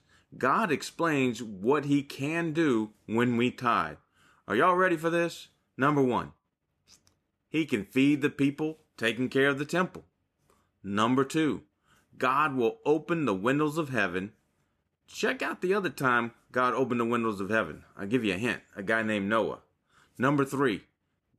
God explains what he can do when we tithe. Are y'all ready for this? Number one. He can feed the people taking care of the temple. Number two, God will open the windows of heaven. Check out the other time God opened the windows of heaven. I'll give you a hint. A guy named Noah. Number three,